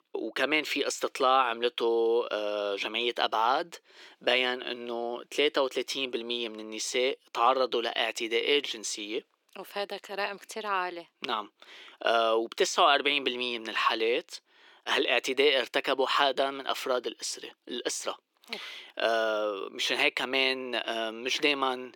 وكمان في استطلاع عملته جمعيه ابعاد بين انه 33% من النساء تعرضوا لاعتداءات جنسيه اوف هذا رقم كثير عالي نعم وب 49% من الحالات هالاعتداء ارتكبوا حدا من افراد الاسره الاسره أه مشان هيك كمان أه مش دائما